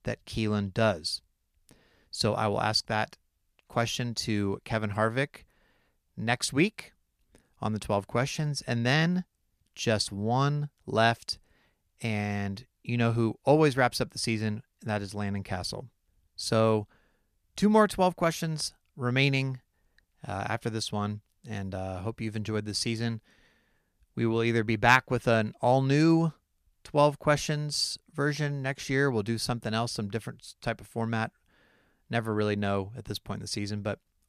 that Keelan does? So I will ask that question to Kevin Harvick next week on the 12 questions. And then just one left. And you know who always wraps up the season? And that is Landon Castle. So, two more 12 questions remaining uh, after this one. And I uh, hope you've enjoyed this season. We will either be back with an all new 12 questions version next year. We'll do something else, some different type of format. Never really know at this point in the season, but